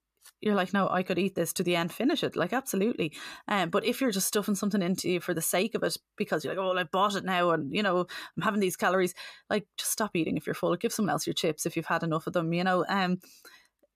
you're like no i could eat this to the end finish it like absolutely um, but if you're just stuffing something into you for the sake of it because you're like oh i bought it now and you know i'm having these calories like just stop eating if you're full give someone else your chips if you've had enough of them you know and um,